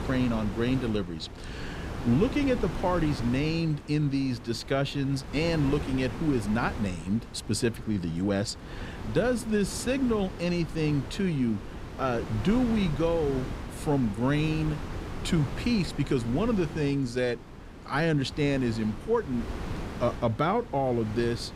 on grain deliveries. Looking at the parties named in these discussions and looking at who is not named, specifically the US, does this signal anything to you? Uh, do we go from grain to peace? Because one of the things that I understand is important uh, about all of this.